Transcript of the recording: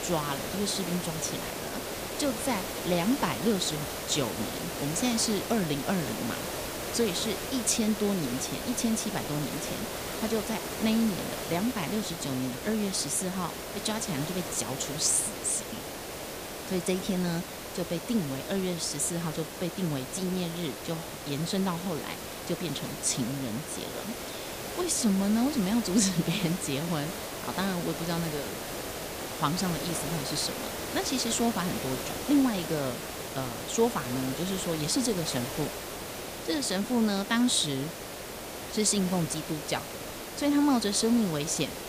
抓了，就被士兵抓起来了。就在两百六十九年，我们现在是二零二零嘛，所以是一千多年前，一千七百多年前，他就在那一年的两百六十九年的二月十四号被抓起来，然后就被绞出死刑。所以这一天呢，就被定为二月十四号，就被定为纪念日，就延伸到后来，就变成情人节了。为什么呢？为什么要阻止别人结婚？好，当然我也不知道那个皇上的意思到底是什么。那其实说法很多种。另外一个呃说法呢，就是说也是这个神父，这个神父呢，当时是信奉基督教的，所以他冒着生命危险